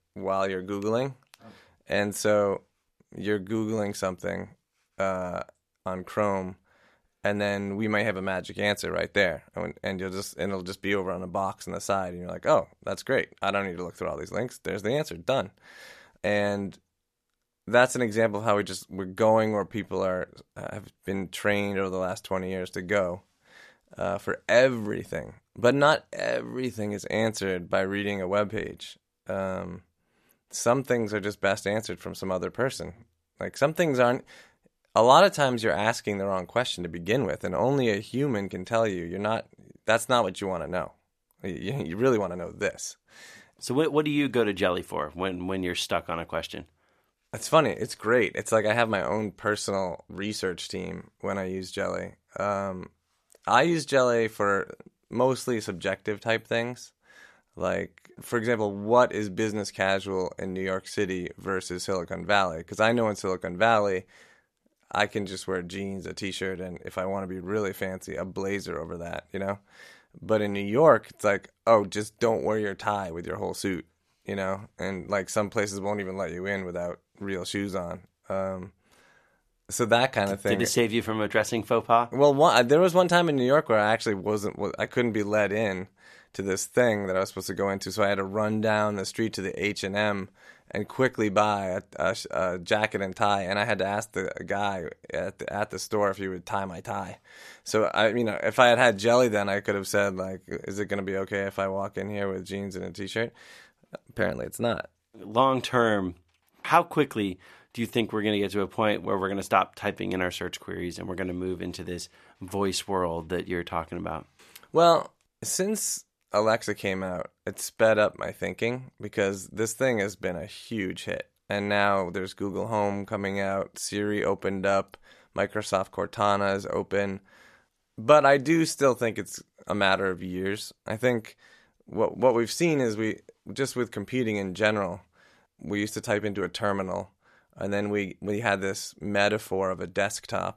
while you're Googling, okay. and so you're Googling something uh, on Chrome, and then we might have a magic answer right there, and, you'll just, and it'll just be over on a box on the side, and you're like, oh, that's great! I don't need to look through all these links. There's the answer. Done. And that's an example of how we just we're going where people are have been trained over the last twenty years to go. Uh, for everything, but not everything is answered by reading a web page. Um, some things are just best answered from some other person. Like some things aren't. A lot of times, you're asking the wrong question to begin with, and only a human can tell you you're not. That's not what you want to know. You, you really want to know this. So, what what do you go to Jelly for when when you're stuck on a question? It's funny. It's great. It's like I have my own personal research team when I use Jelly. Um, I use JLA for mostly subjective type things. Like, for example, what is business casual in New York City versus Silicon Valley? Because I know in Silicon Valley, I can just wear jeans, a t shirt, and if I want to be really fancy, a blazer over that, you know? But in New York, it's like, oh, just don't wear your tie with your whole suit, you know? And like some places won't even let you in without real shoes on. Um, so that kind of thing did it save you from addressing faux pas? Well, one, there was one time in New York where I actually wasn't—I couldn't be led in to this thing that I was supposed to go into. So I had to run down the street to the H and M and quickly buy a, a, a jacket and tie. And I had to ask the guy at the, at the store if he would tie my tie. So I, you know, if I had had jelly, then I could have said, "Like, is it going to be okay if I walk in here with jeans and a t-shirt?" Apparently, it's not. Long term, how quickly? Do you think we're going to get to a point where we're going to stop typing in our search queries and we're going to move into this voice world that you're talking about? Well, since Alexa came out, it sped up my thinking because this thing has been a huge hit. And now there's Google Home coming out. Siri opened up. Microsoft Cortana is open. But I do still think it's a matter of years. I think what what we've seen is we just with computing in general. We used to type into a terminal and then we, we had this metaphor of a